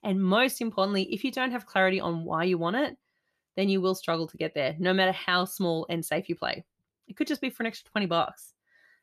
and most importantly, if you don't have clarity on why you want it, then you will struggle to get there, no matter how small and safe you play. It could just be for an extra 20 bucks.